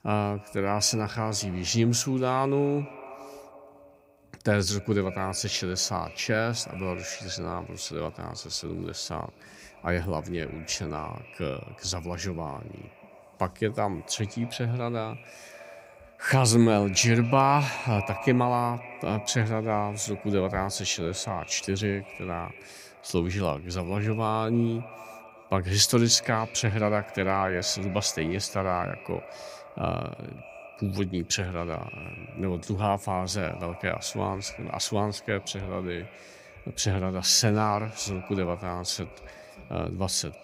která se nachází v Jižním Soudánu, to je z roku 1966 a byla rozšířena v roce 1970 a je hlavně určená k, k zavlažování pak je tam třetí přehrada, Chazmel-Džirba, taky malá přehrada z roku 1964, která sloužila k zavlažování. Pak historická přehrada, která je zhruba stejně stará jako původní přehrada, nebo druhá fáze Velké Asuánské Asuansk- přehrady přehrada Senár z roku